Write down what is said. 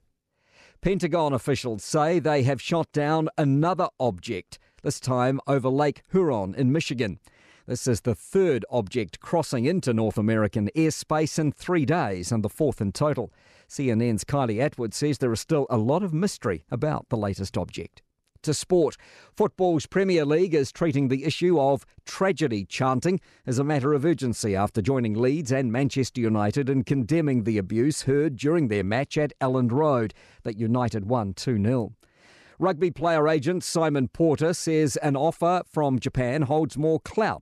Pentagon officials say they have shot down another object, this time over Lake Huron in Michigan. This is the third object crossing into North American airspace in three days and the fourth in total. CNN's Kylie Atwood says there is still a lot of mystery about the latest object. To sport, football's Premier League is treating the issue of tragedy chanting as a matter of urgency after joining Leeds and Manchester United in condemning the abuse heard during their match at Elland Road that United won 2 0. Rugby player agent Simon Porter says an offer from Japan holds more